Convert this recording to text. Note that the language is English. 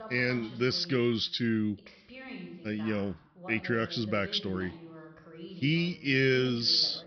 And this goes to, uh, you know, Atriox's backstory. He is.